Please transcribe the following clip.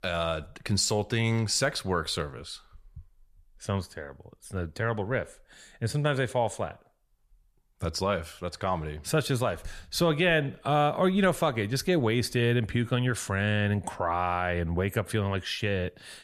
a consulting sex work service sounds terrible it's a terrible riff and sometimes they fall flat that's life that's comedy such is life so again uh, or you know fuck it just get wasted and puke on your friend and cry and wake up feeling like shit